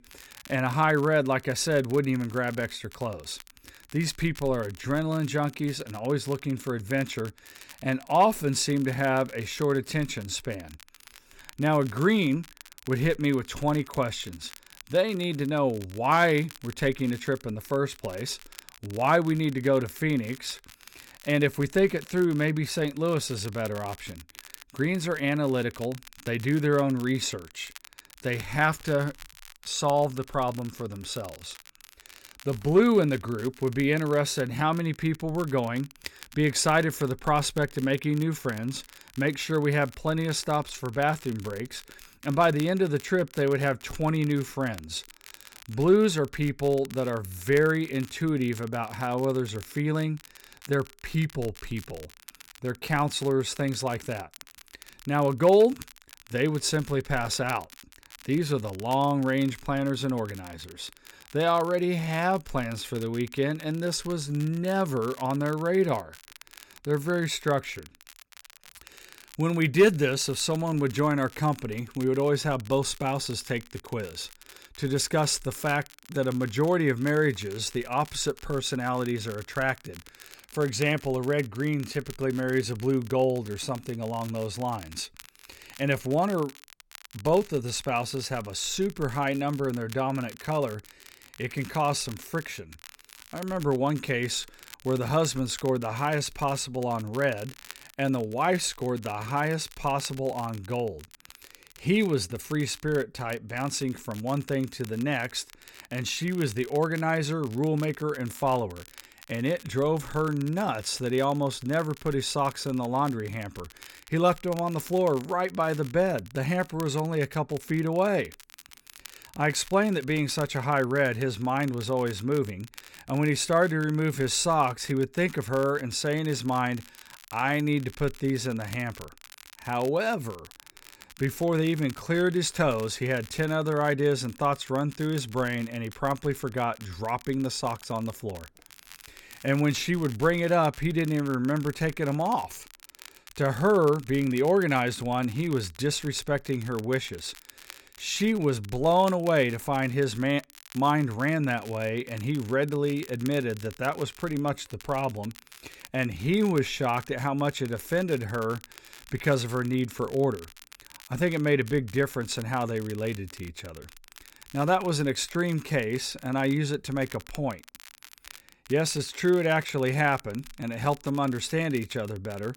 And a high red, like I said, wouldn't even grab extra clothes. These people are adrenaline junkies and always looking for adventure and often seem to have a short attention span. Now, a green would hit me with 20 questions. They need to know why we're taking a trip in the first place, why we need to go to Phoenix. And if we think it through, maybe St. Louis is a better option. Greens are analytical, they do their own research. They have to solve the problem for themselves. The blue in the group would be interested in how many people were going, be excited for the prospect of making new friends, make sure we have plenty of stops for bathroom breaks, and by the end of the trip, they would have 20 new friends. Blues are people that are very intuitive about how others are feeling. They're people, people. They're counselors, things like that. Now, a goal, they would simply pass out. These are the long range planners and organizers. They already have plans for the weekend, and this was never on their radar. They're very structured. When we did this, if someone would join our company, we would always have both spouses take the quiz to discuss the fact that a majority of marriages, the opposite personalities are attracted. For example, a red green typically marries a blue gold or something along those lines. And if one or both of the spouses have a super high number in their dominant color, it can cause some friction. I remember one case where the husband scored the highest possible on red and the wife scored the highest possible on gold. He was the free spirit type bouncing from one thing to the next and she was the organizer, rule maker and follower. And it drove her nuts that he almost never put his socks in the laundry hamper. He left them on the floor right by the bed. The hamper was only a couple feet away. I explained that being such a high red, his mind was always moving. And when he started to remove his socks, he would think of her and say in his mind, I need to put these in the hamper. However, before they even cleared his toes, he had 10 other ideas and thoughts run through his brain and he promptly forgot dropping the socks on the floor. And when she would bring it up, he didn't even remember taking them off. To her, being the organized one, he was disrespecting her wishes. She was blown away to find his ma- mind ran that way, and he readily admitted that that was pretty much the problem. And he was shocked at how much it offended her because of her need for order. I think it made a big difference in how they related to each other. Now, that was an extreme case, and I use it to make a point. Yes, it's true, it actually happened and it helped them understand each other better.